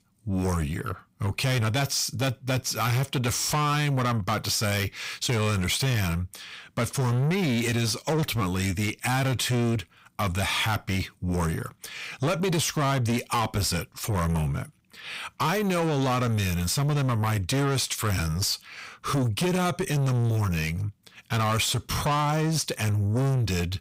warrior okay now that's that that's i have to define what i'm about to say so you'll understand but for me, it is ultimately the attitude of the happy warrior. Let me describe the opposite for a moment. I know a lot of men, and some of them are my dearest friends, who get up in the morning and are surprised and wounded